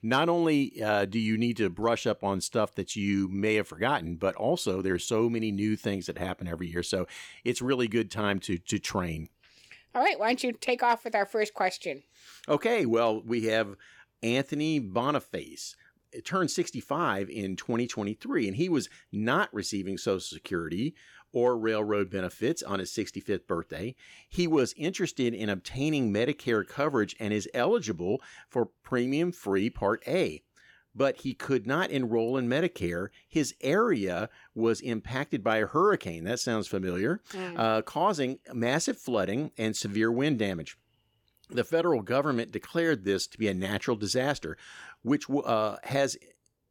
not only uh, do you need to brush up on stuff that you may have forgotten but also there's so many new things that happen every year so it's really good time to to train all right why don't you take off with our first question okay well we have anthony boniface turned 65 in 2023 and he was not receiving social security or railroad benefits on his 65th birthday he was interested in obtaining medicare coverage and is eligible for premium free part a but he could not enroll in medicare his area was impacted by a hurricane that sounds familiar uh, causing massive flooding and severe wind damage the federal government declared this to be a natural disaster, which uh, has